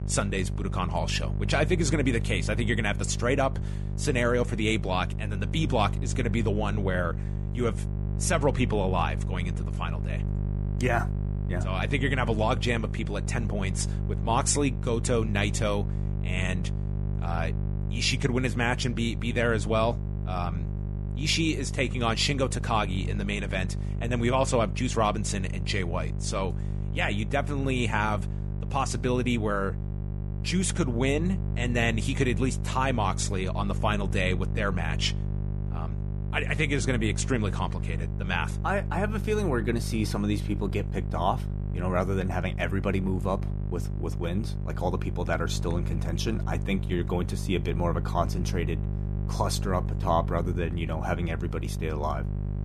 Sunday's Budokan Hall show, which I think is going to be the case. I think you're going to have the straight up scenario for the A block, and then the B block is going to be the one where you have several people alive going into the final day. Yeah, yeah. So I think you're going to have a logjam of people at ten points with Moxley, Goto, Naito, and. Uh, Ishii could win his match and be, be there as well. Um, Ishii is taking on Shingo Takagi in the main event. And then we also have Juice Robinson and Jay White. So, yeah, you definitely have the possibility where Juice could win and then he could at least tie Moxley on the final day with their match. Um, I, I think it's going to be extremely complicated, the math. I, I have a feeling we're going to see some of these people get picked off you know rather than having everybody move up with with wins like all the people that are still in contention i think you're going to see a bit more of a concentrated cluster up the top rather than you know having everybody stay alive